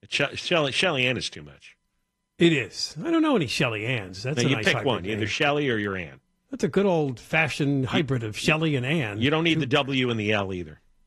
She- she- Shelly Ann is too much. It is. I don't know any Shelly Ann's. That's no, a You nice pick one name. either Shelly or your Ann. That's a good old fashioned hybrid of Shelly and Ann. You don't need the W and the L either.